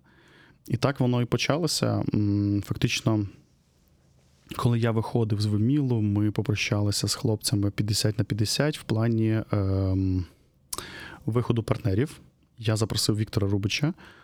І так воно і почалося. Фактично, коли я виходив з Вимілу, ми попрощалися з хлопцями 50 на 50 в плані е-м, виходу партнерів. Я запросив Віктора Рубича,